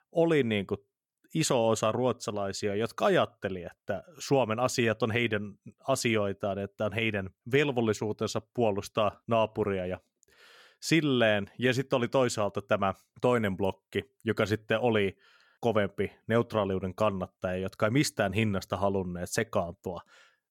oli niin kuin Iso osa ruotsalaisia, jotka ajatteli, että Suomen asiat on heidän asioitaan, että on heidän velvollisuutensa puolustaa naapuria ja silleen. Ja sitten oli toisaalta tämä toinen blokki, joka sitten oli kovempi neutraaliuden kannattaja, jotka ei mistään hinnasta halunneet sekaantua